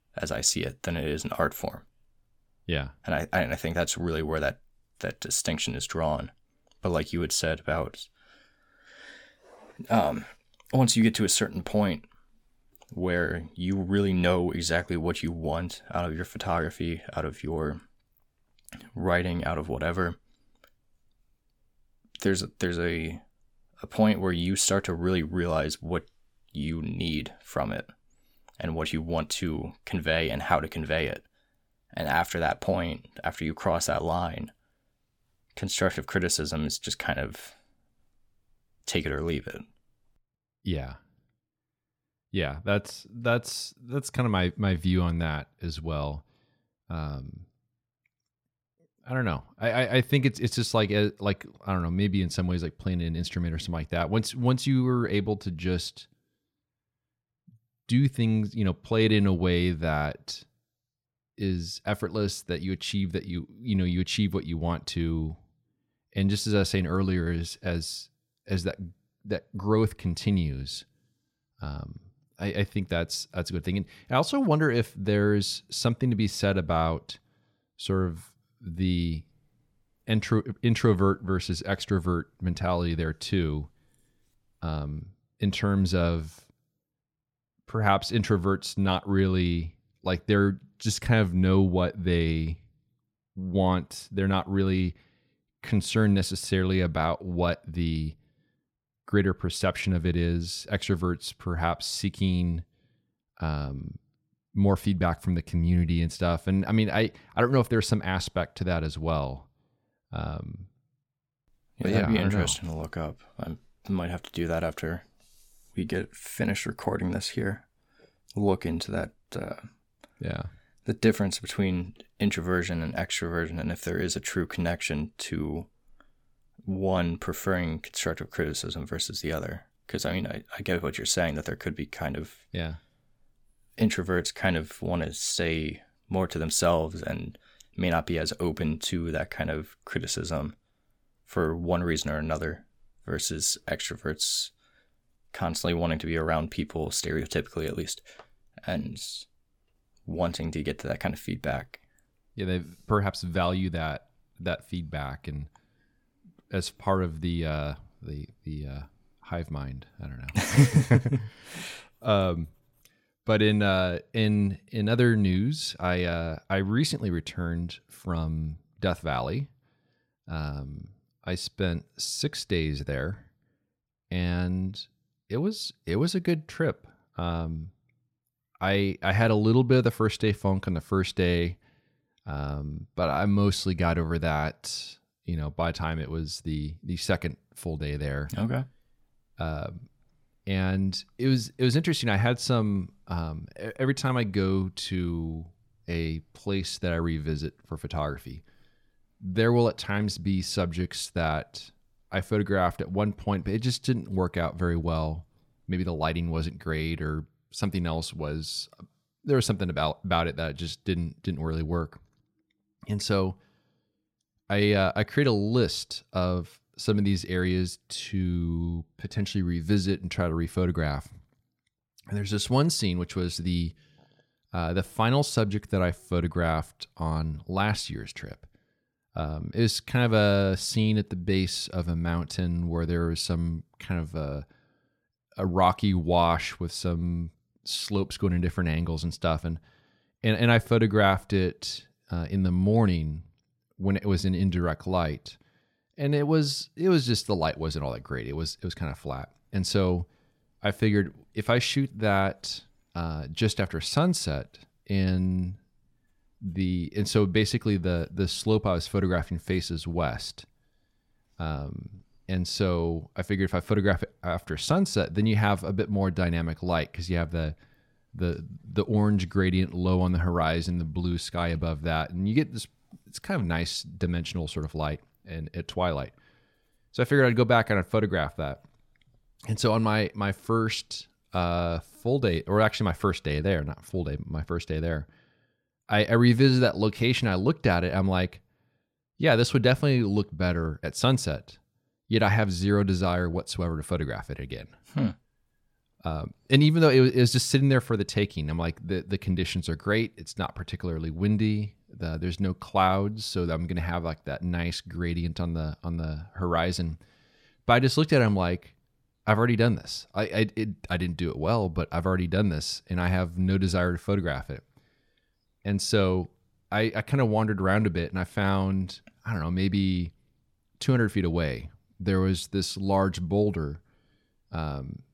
as I see it than it is an art form. Yeah. And I, and I think that's really where that that distinction is drawn but like you had said about um, once you get to a certain point where you really know exactly what you want out of your photography out of your writing out of whatever there's a, there's a a point where you start to really realize what you need from it and what you want to convey and how to convey it and after that point after you cross that line Constructive criticism is just kind of take it or leave it. Yeah. Yeah. That's, that's, that's kind of my, my view on that as well. Um, I don't know. I, I I think it's, it's just like, like, I don't know, maybe in some ways, like playing an instrument or something like that. Once, once you were able to just do things, you know, play it in a way that is effortless, that you achieve that you, you know, you achieve what you want to. And just as I was saying earlier, is, as as that that growth continues, um, I, I think that's that's a good thing. And I also wonder if there's something to be said about sort of the intro introvert versus extrovert mentality there too, um, in terms of perhaps introverts not really like they're just kind of know what they want. They're not really concern necessarily about what the greater perception of it is extroverts perhaps seeking um more feedback from the community and stuff and i mean i i don't know if there's some aspect to that as well um yeah, yeah it'd be I interesting to look up i might have to do that after we get finished recording this here we'll look into that uh yeah the difference between introversion and extroversion and if there is a true connection to one preferring constructive criticism versus the other. Because I mean I, I get what you're saying, that there could be kind of Yeah introverts kind of want to say more to themselves and may not be as open to that kind of criticism for one reason or another versus extroverts constantly wanting to be around people stereotypically at least. And Wanting to get to that kind of feedback, yeah they perhaps value that that feedback and as part of the uh the the uh hive mind i don't know um but in uh in in other news i uh I recently returned from death valley um, I spent six days there and it was it was a good trip um I, I had a little bit of the first day funk on the first day um, but I mostly got over that you know by the time it was the the second full day there okay um, and it was it was interesting I had some um, every time I go to a place that I revisit for photography there will at times be subjects that I photographed at one point but it just didn't work out very well maybe the lighting wasn't great or Something else was there was something about, about it that just didn't didn't really work, and so I uh, I create a list of some of these areas to potentially revisit and try to rephotograph. And there's this one scene which was the uh, the final subject that I photographed on last year's trip. Um, it was kind of a scene at the base of a mountain where there was some kind of a, a rocky wash with some slopes going in different angles and stuff and and and I photographed it uh, in the morning when it was in indirect light and it was it was just the light wasn't all that great it was it was kind of flat and so I figured if I shoot that uh just after sunset in the and so basically the the slope I was photographing faces west um and so I figured if I photograph it after sunset, then you have a bit more dynamic light because you have the, the, the orange gradient low on the horizon, the blue sky above that, and you get this, it's kind of nice dimensional sort of light and at twilight, so I figured I'd go back and I'd photograph that. And so on my, my first, uh, full day or actually my first day there, not full day, but my first day there, I, I revisit that location. I looked at it. I'm like, yeah, this would definitely look better at sunset yet i have zero desire whatsoever to photograph it again hmm. um, and even though it was, it was just sitting there for the taking i'm like the, the conditions are great it's not particularly windy the, there's no clouds so i'm going to have like that nice gradient on the, on the horizon but i just looked at it i'm like i've already done this I, I, it, I didn't do it well but i've already done this and i have no desire to photograph it and so i, I kind of wandered around a bit and i found i don't know maybe 200 feet away there was this large boulder um,